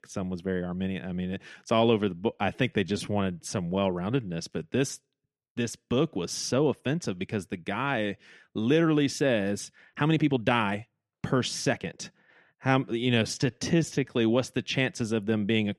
some was very arminian I mean it's all over the book I think they just wanted some well-roundedness but this this book was so offensive because the guy literally says how many people die per second how you know statistically what's the chances of them being a